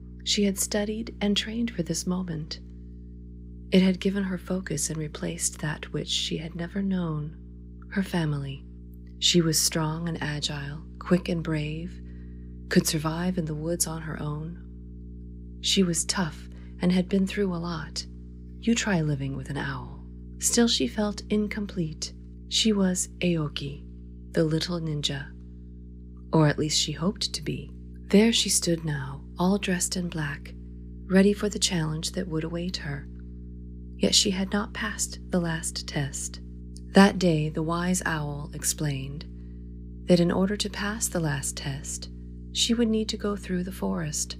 she had studied and trained for this moment. It had given her focus and replaced that which she had never known her family. She was strong and agile, quick and brave, could survive in the woods on her own. She was tough and had been through a lot. You try living with an owl. Still, she felt incomplete. She was Aoki, the little ninja, or at least she hoped to be. There she stood now, all dressed in black, ready for the challenge that would await her. Yet she had not passed the last test. That day, the wise owl explained that in order to pass the last test, she would need to go through the forest,